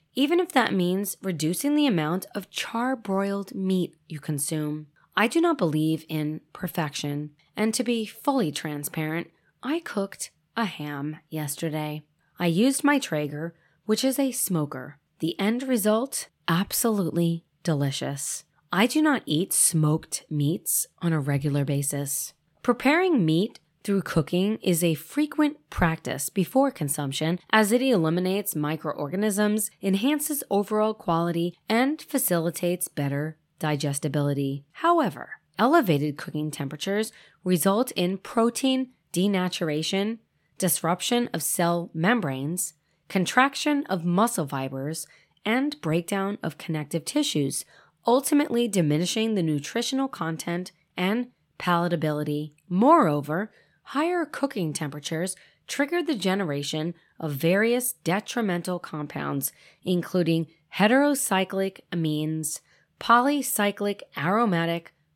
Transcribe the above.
Even if that means reducing the amount of char broiled meat you consume. I do not believe in perfection, and to be fully transparent, I cooked a ham yesterday. I used my Traeger, which is a smoker. The end result? Absolutely delicious. I do not eat smoked meats on a regular basis. Preparing meat. Through cooking is a frequent practice before consumption as it eliminates microorganisms, enhances overall quality, and facilitates better digestibility. However, elevated cooking temperatures result in protein denaturation, disruption of cell membranes, contraction of muscle fibers, and breakdown of connective tissues, ultimately diminishing the nutritional content and palatability. Moreover, Higher cooking temperatures triggered the generation of various detrimental compounds, including heterocyclic amines, polycyclic aromatic